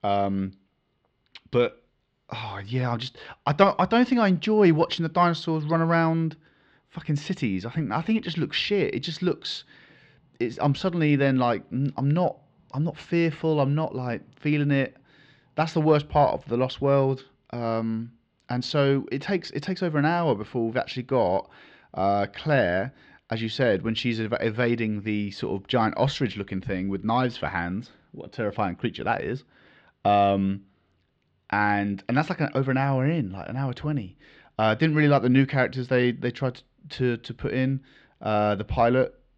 um, but oh yeah i just i don't i don't think i enjoy watching the dinosaurs run around fucking cities i think i think it just looks shit it just looks it's i'm suddenly then like i'm not i'm not fearful i'm not like feeling it that's the worst part of the lost world um and so it takes it takes over an hour before we've actually got uh claire as you said when she's ev- evading the sort of giant ostrich looking thing with knives for hands what a terrifying creature that is um and and that's like an over an hour in like an hour 20 uh, didn't really like the new characters they they tried to to to put in uh the pilot